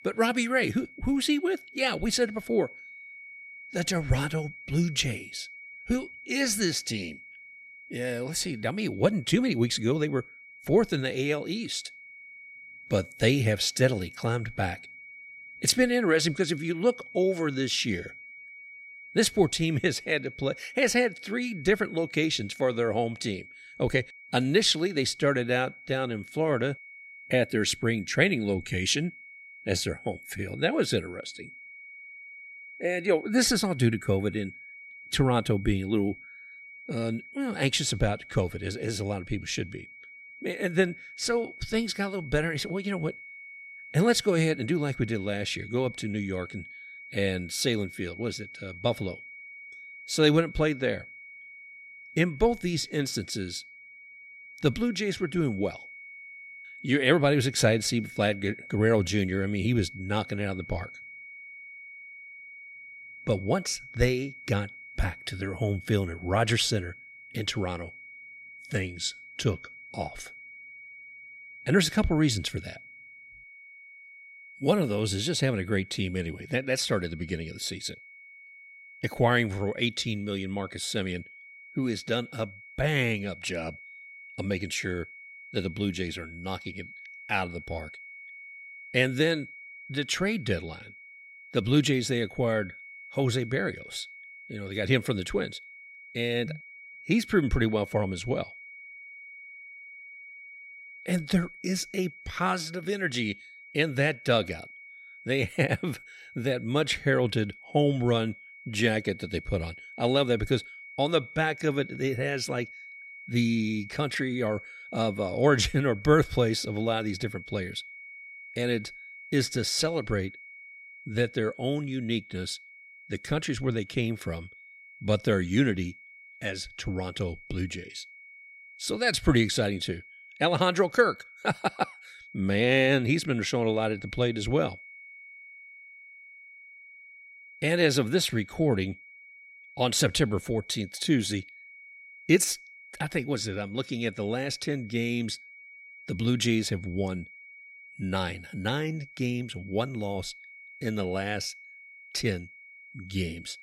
But Robbie Ray, who, who's he with? Yeah, we said it before. The Toronto Blue Jays. Who is this team? Yeah, let's see. I mean, it wasn't too many weeks ago they were fourth in the AL East, but they have steadily climbed back. It's been interesting because if you look over this year, this poor team has had to play, has had three different locations for their home team. Okay. Initially, they started out down in Florida at their spring training location as their home field. That was interesting. And, you know, this is all due to COVID and Toronto being a little uh, anxious about COVID, as, as a lot of people should be. And then, so things got a little better. And he said, well, you know what? And let's go ahead and do like we did last year. Go up to New York and, and Salem Field. What is it? Uh, Buffalo. So they went not played there. In both these instances, the Blue Jays were doing well. You, everybody was excited to see Vlad Guerrero Jr. I mean, he was knocking it out of the park. But once they got back to their home field at Rogers Center in Toronto, things took off. And there's a couple of reasons for that one of those is just having a great team anyway that that started at the beginning of the season acquiring for eighteen million marcus simeon who has done a bang up job of making sure that the blue jays are knocking it out of the park and then the trade deadline the blue jays they acquired jose barrios you know they got him from the twins and he's proven pretty well for them as well and there is a positive energy in that dugout they have that much heralded home run jacket that they put on i love that because on the back of it it has like the country or of origin or birthplace of a lot of these different players and it is to celebrate that their own uniqueness the countries where they came from but their unity as toronto blue jays so that's pretty exciting too alejandro kirk Man, he's been showing a lot at the plate as well. And as of this recording on September 14th, Tuesday, it's, I think, what is it? I'm looking at the last 10 games the Blue Jays have won nine. Nine games, one loss in the last 10 games.